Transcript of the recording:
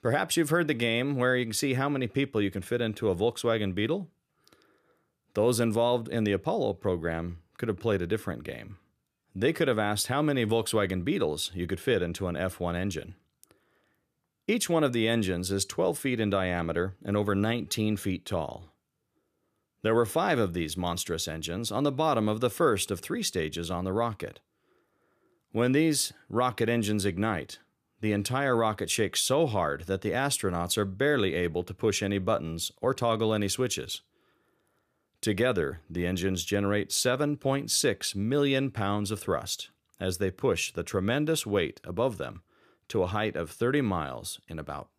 Perhaps you've heard the game where you can see how many people you can fit into a Volkswagen Beetle? Those involved in the Apollo program could have played a different game. They could have asked how many Volkswagen Beetles you could fit into an F 1 engine. Each one of the engines is 12 feet in diameter and over 19 feet tall. There were five of these monstrous engines on the bottom of the first of three stages on the rocket. When these rocket engines ignite, the entire rocket shakes so hard that the astronauts are barely able to push any buttons or toggle any switches. Together, the engines generate 7.6 million pounds of thrust as they push the tremendous weight above them to a height of 30 miles in about